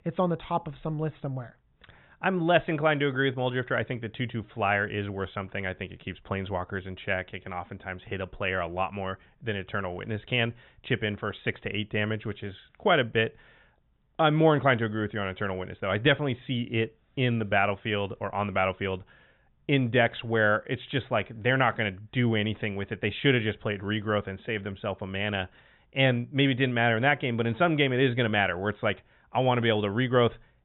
it's on the top of some list somewhere i'm less inclined to agree with Muldrifter. i think the 2-2 flyer is worth something i think it keeps planeswalkers in check it can oftentimes hit a player a lot more than eternal witness can chip in for six to eight damage which is quite a bit I'm more inclined to agree with you on Eternal Witness, though. I definitely see it in the battlefield or on the battlefield in decks where it's just like they're not going to do anything with it. They should have just played Regrowth and saved themselves a mana, and maybe it didn't matter in that game, but in some game it is going to matter. Where it's like I want to be able to Regrowth